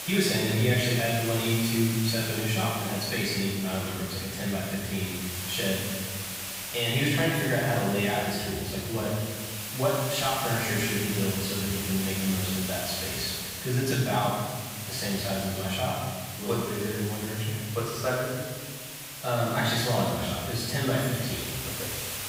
he was saying that he actually had money to set up a new shop and had space. And he, i don't remember—it was like a ten by fifteen shed. And he was trying to figure out how to lay out his tools, like what what shop furniture should he build so that he can make the most of that space? Because it's about the same size as my shop, a little what, bit bigger in one direction. What's the size again? Um, actually, smaller than my shop. It was ten by fifteen. Okay.